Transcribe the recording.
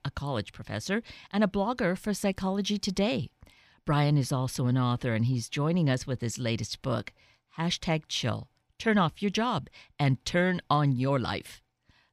a college professor, and a blogger for Psychology Today. Brian is also an author and he's joining us with his latest book, Hashtag Chill Turn Off Your Job and Turn On Your Life.